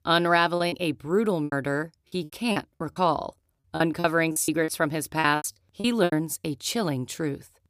unraveling a brutal murder he can't recall. Uncovering secrets from his past, he learns a chilling truth.